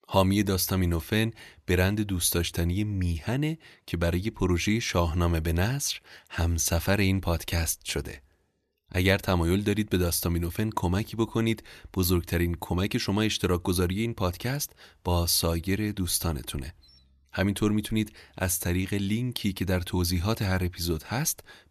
حامی داستامینوفن برند دوست داشتنی میهنه که برای پروژه شاهنامه به نصر همسفر این پادکست شده اگر تمایل دارید به داستامینوفن کمکی بکنید بزرگترین کمک شما اشتراک گذاری این پادکست با سایر دوستانتونه همینطور میتونید از طریق لینکی که در توضیحات هر اپیزود هست